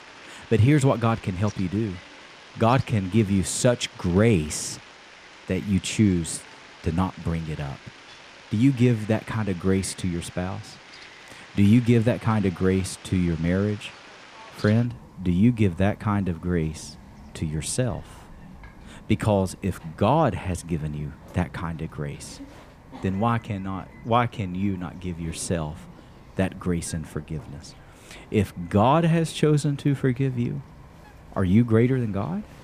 But here's what God can help you do God can give you such grace that you choose to not bring it up. Do you give that kind of grace to your spouse? Do you give that kind of grace to your marriage? Friend, do you give that kind of grace to yourself? because if god has given you that kind of grace then why, cannot, why can you not give yourself that grace and forgiveness if god has chosen to forgive you are you greater than god